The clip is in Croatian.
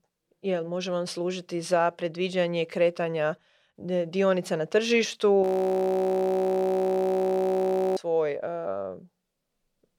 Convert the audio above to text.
jel, može vam služiti za predviđanje kretanja dionica na tržištu. svoj. Uh,